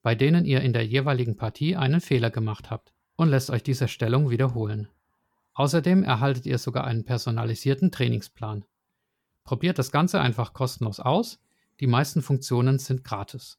bei denen ihr in der jeweiligen Partie einen Fehler gemacht habt und lässt euch diese Stellung wiederholen. Außerdem erhaltet ihr sogar einen personalisierten Trainingsplan. Probiert das Ganze einfach kostenlos aus, die meisten Funktionen sind gratis.